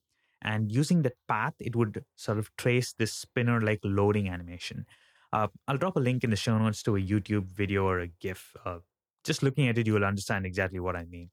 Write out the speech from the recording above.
And using that path, it would sort of trace this spinner like loading animation. Uh, I'll drop a link in the show notes to a YouTube video or a GIF. Uh, just looking at it, you will understand exactly what I mean.